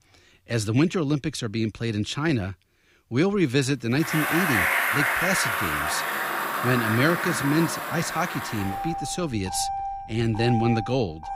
as the Winter Olympics are being played in China, we'll revisit the 1980 Lake Placid Games when America's men's ice hockey team beat the Soviets and then won the gold,